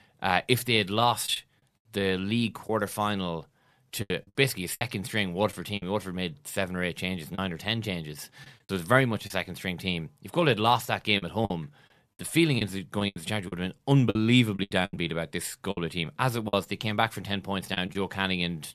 if they had lost the league quarter final to basically a second string Waterford team, Waterford made seven or eight changes, nine or ten changes. So it's very much a second string team. If goal had lost that game at home. The feeling going into January would have been unbelievably downbeat about this Galway team, as it was. They came back from ten points down. Joe Canning and